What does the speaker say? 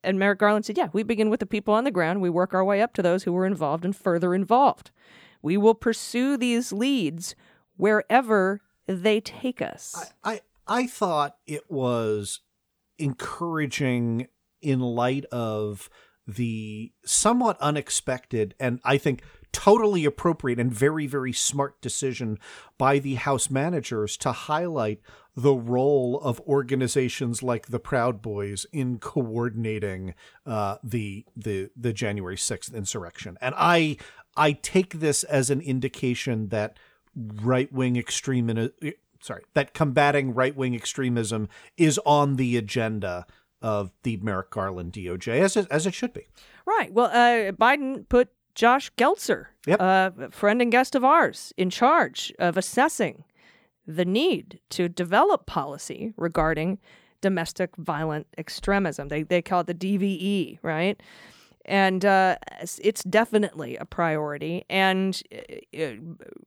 and Merrick Garland said, yeah. We begin with the people on the ground. We work our way up to those who were involved and further involved. We will pursue these leads wherever they take us. I I, I thought it was encouraging in light of the somewhat unexpected and i think totally appropriate and very very smart decision by the house managers to highlight the role of organizations like the proud boys in coordinating uh, the the the january 6th insurrection and i i take this as an indication that right-wing extremism sorry that combating right-wing extremism is on the agenda of the Merrick Garland DOJ, as it, as it should be, right. Well, uh, Biden put Josh gelzer yep. uh, a friend and guest of ours, in charge of assessing the need to develop policy regarding domestic violent extremism. They they call it the DVE, right? And uh, it's definitely a priority. And it,